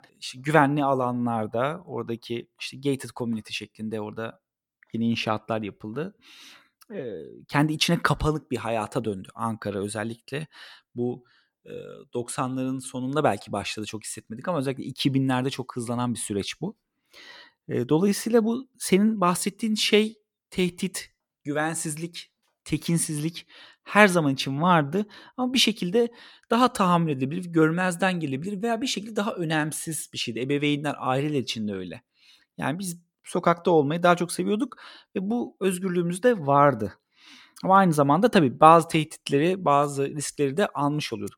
işte güvenli alanlarda oradaki işte gated community şeklinde orada yeni inşaatlar yapıldı. E, kendi içine kapalık bir hayata döndü Ankara özellikle. Bu e, 90'ların sonunda belki başladı çok hissetmedik ama özellikle 2000'lerde çok hızlanan bir süreç bu. E, dolayısıyla bu senin bahsettiğin şey tehdit, güvensizlik, tekinsizlik her zaman için vardı. Ama bir şekilde daha tahammül edilebilir, görmezden gelebilir veya bir şekilde daha önemsiz bir şeydi. Ebeveynler aileler için öyle. Yani biz sokakta olmayı daha çok seviyorduk ve bu özgürlüğümüz de vardı. Ama aynı zamanda tabii bazı tehditleri, bazı riskleri de almış